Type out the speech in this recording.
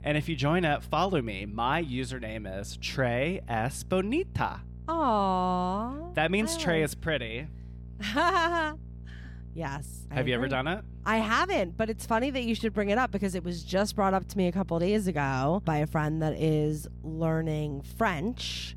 And if you join it, follow me. My username is Trey S Bonita. Oh. That means like... Trey is pretty. yes. Have you ever done it? I haven't, but it's funny that you should bring it up because it was just brought up to me a couple of days ago by a friend that is learning French